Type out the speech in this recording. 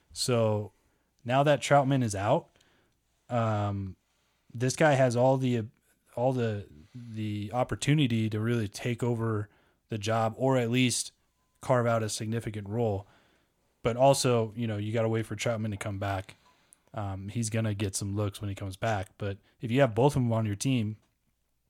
so now that Troutman is out, um, this guy has all the all the the opportunity to really take over the job or at least carve out a significant role. But also, you know, you got to wait for Troutman to come back. Um, he's gonna get some looks when he comes back. But if you have both of them on your team,